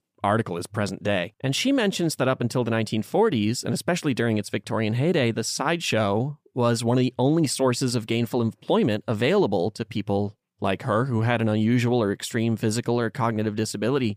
article is present day and she mentions that up until the 1940s and especially during its Victorian heyday the sideshow was one of the only sources of gainful employment available to people like her who had an unusual or extreme physical or cognitive disability